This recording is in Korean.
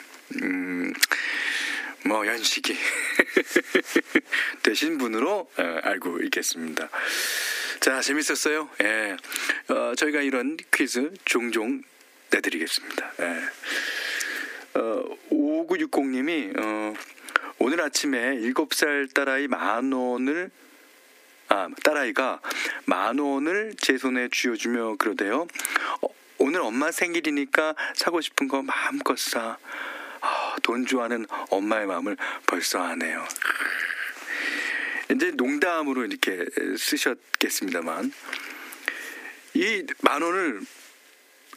음, 뭐, 연식이 되신 분으로 알고 있겠습니다. 자, 재밌었어요. 예. 어 저희가 이런 퀴즈 종종 내드리겠습니다. 예. 어 오구육공님이 어, 오늘 아침에 7살 딸아이 만 원을 아 딸아이가 만 원을 제 손에 쥐어주며 그러대요. 오늘 엄마 생일이니까 사고 싶은 거 마음껏 사. 어, 돈 좋아하는 엄마의 마음을 벌써 아네요. 이제 농담으로 이렇게 쓰셨겠습니다만. 이만 원을